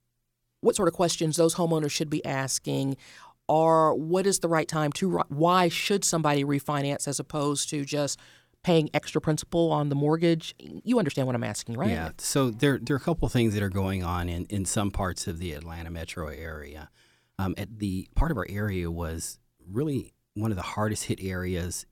what sort of questions those homeowners should be asking? Or what is the right time to, why should somebody refinance as opposed to just, paying extra principal on the mortgage, you understand what I'm asking you, right? Yeah, so there, there are a couple of things that are going on in, in some parts of the Atlanta metro area. Um, at The part of our area was really one of the hardest hit areas